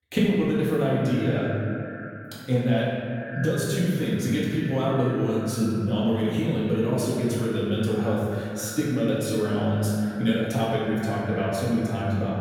came up with a different idea and that does two things it gets people out into the woods and on their way to healing but it also gets rid of the mental health stigma that surrounds you know that topic we've talked about so many times about